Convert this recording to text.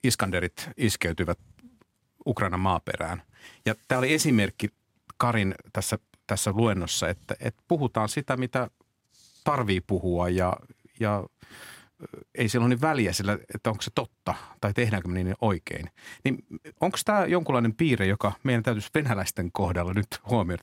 iskanderit iskeytyvät Ukraina maaperään. Ja tämä oli esimerkki Karin tässä, tässä luennossa, että, että, puhutaan sitä, mitä tarvii puhua ja, ja ei sillä ole niin väliä sillä, että onko se totta tai tehdäänkö me niin oikein. Niin onko tämä jonkunlainen piire, joka meidän täytyisi venäläisten kohdalla nyt huomioida?